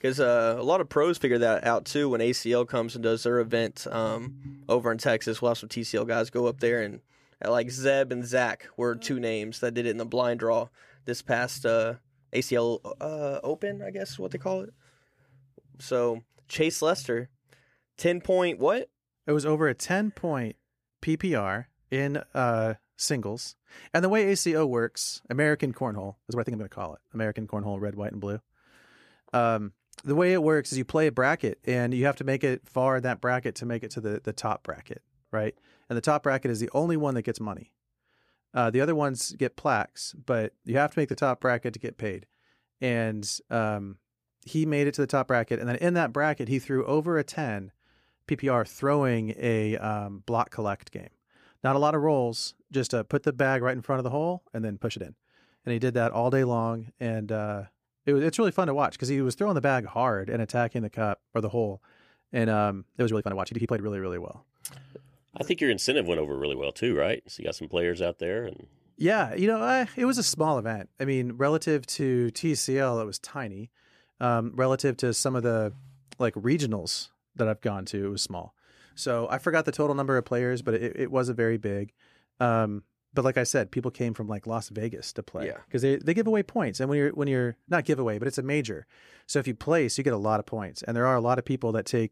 uh, a lot of pros figure that out too when ACL comes and does their event um, over in Texas while we'll some TCL guys go up there. And, and like Zeb and Zach were two names that did it in the blind draw this past uh, ACL uh, Open, I guess is what they call it. So Chase Lester, 10 point, what? It was over a 10 point PPR in. Uh, Singles. And the way ACO works, American Cornhole is what I think I'm going to call it American Cornhole, red, white, and blue. Um, the way it works is you play a bracket and you have to make it far in that bracket to make it to the, the top bracket, right? And the top bracket is the only one that gets money. Uh, the other ones get plaques, but you have to make the top bracket to get paid. And um, he made it to the top bracket. And then in that bracket, he threw over a 10 PPR throwing a um, block collect game. Not a lot of rolls. Just uh, put the bag right in front of the hole and then push it in, and he did that all day long. And uh, it was—it's really fun to watch because he was throwing the bag hard and attacking the cup or the hole, and um, it was really fun to watch. He, did, he played really, really well. I think your incentive went over really well too, right? So you got some players out there, and yeah, you know, I, it was a small event. I mean, relative to TCL, it was tiny. Um, relative to some of the like regionals that I've gone to, it was small. So I forgot the total number of players, but it, it was a very big. Um, but like I said, people came from like Las Vegas to play, because yeah. they they give away points. And when you're when you're not give away, but it's a major. So if you place, you get a lot of points. And there are a lot of people that